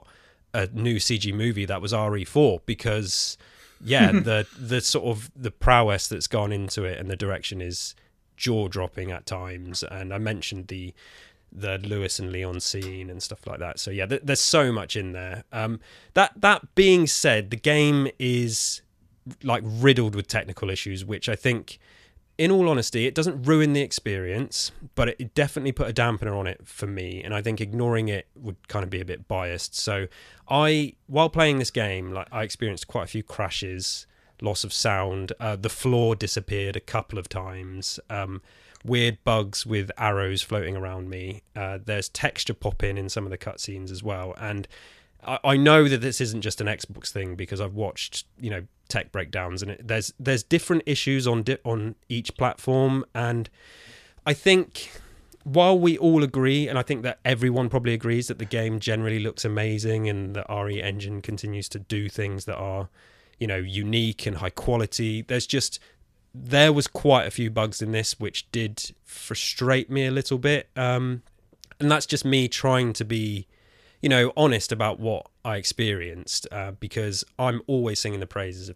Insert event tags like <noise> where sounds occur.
a new cg movie that was re4 because yeah <laughs> the the sort of the prowess that's gone into it and the direction is jaw-dropping at times and i mentioned the the lewis and leon scene and stuff like that so yeah th- there's so much in there um, that that being said the game is like riddled with technical issues which i think in all honesty, it doesn't ruin the experience, but it definitely put a dampener on it for me. And I think ignoring it would kind of be a bit biased. So I while playing this game, like I experienced quite a few crashes, loss of sound, uh the floor disappeared a couple of times, um, weird bugs with arrows floating around me. Uh there's texture pop in, in some of the cutscenes as well. And I, I know that this isn't just an Xbox thing because I've watched, you know, tech breakdowns and it, there's there's different issues on, di- on each platform and I think while we all agree and I think that everyone probably agrees that the game generally looks amazing and the RE engine continues to do things that are you know unique and high quality there's just there was quite a few bugs in this which did frustrate me a little bit um, and that's just me trying to be you know honest about what i experienced uh, because i'm always singing the praises